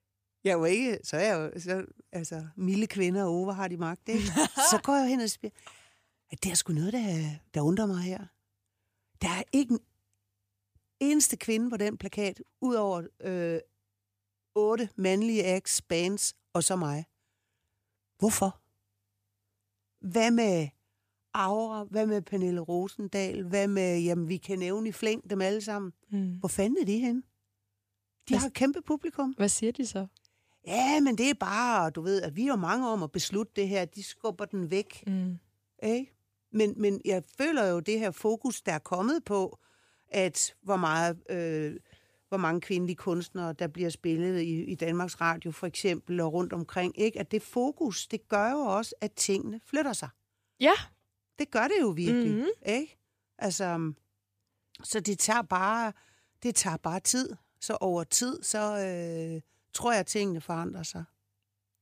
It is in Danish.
jeg var ikke, så er jeg jo, så, altså, milde kvinder og over har de magt. Ikke. så går jeg jo hen og siger, at det er sgu noget, der, der undrer mig her. Der er ikke en eneste kvinde på den plakat, udover øh, Både mandlige acts, bands og så mig. Hvorfor? Hvad med Aura? Hvad med Pernille Rosendal Hvad med, jamen, vi kan nævne i flæng dem alle sammen. Mm. Hvor fanden er de hen de, de har et kæmpe publikum. Hvad siger de så? Ja, men det er bare, du ved, at vi er mange om at beslutte det her. De skubber den væk. Mm. Men, men jeg føler jo det her fokus, der er kommet på, at hvor meget... Øh, hvor mange kvindelige i der bliver spillet i Danmarks radio for eksempel og rundt omkring ikke at det fokus det gør jo også at tingene flytter sig. Ja, det gør det jo virkelig, mm-hmm. ikke? Altså, så det tager bare det tager bare tid. Så over tid så øh, tror jeg at tingene forandrer sig.